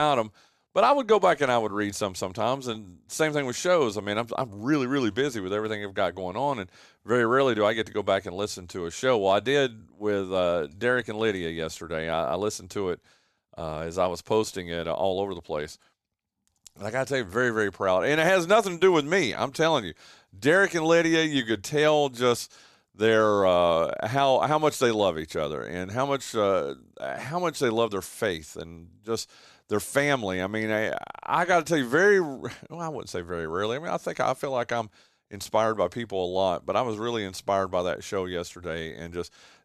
them but i would go back and i would read some sometimes and same thing with shows i mean i'm I'm really really busy with everything i've got going on and very rarely do i get to go back and listen to a show well i did with uh, derek and lydia yesterday i, I listened to it uh, as i was posting it all over the place and i gotta tell you I'm very very proud and it has nothing to do with me i'm telling you derek and lydia you could tell just their uh how how much they love each other and how much uh how much they love their faith and just their family i mean i I gotta tell you very well I wouldn't say very rarely i mean I think I feel like I'm inspired by people a lot, but I was really inspired by that show yesterday, and just